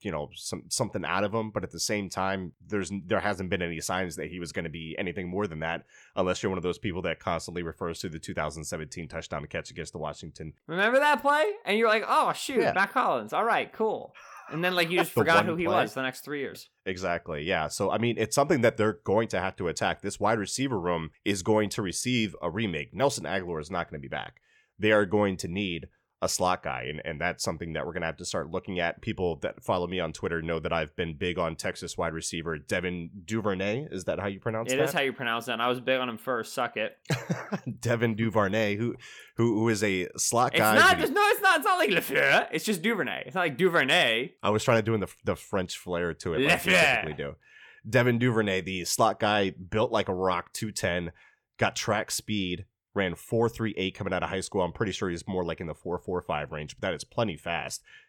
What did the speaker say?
you know, some, something out of him. But at the same time, there's there hasn't been any signs that he was going to be anything more than that, unless you're one of those people that constantly refers to the 2017 touchdown catch against the Washington. Remember that play? And you're like, oh, shoot, yeah. back Hollins. All right, cool. And then like you just forgot who he play. was the next three years. Exactly. Yeah. So, I mean, it's something that they're going to have to attack. This wide receiver room is going to receive a remake. Nelson Aguilar is not going to be back. They are going to need. A slot guy, and, and that's something that we're gonna have to start looking at. People that follow me on Twitter know that I've been big on Texas wide receiver Devin Duvernay. Is that how you pronounce? Yeah, that? It is how you pronounce that. And I was big on him first. Suck it, Devin Duvernay, who who who is a slot it's guy. It's not he, just no, it's not. It's not like Lefeuille. It's just Duvernay. It's not like Duvernay. I was trying to do in the, the French flair to it. We do Devin Duvernay, the slot guy, built like a rock, two ten, got track speed ran 438 coming out of high school i'm pretty sure he's more like in the 4-4-5 range but that is plenty fast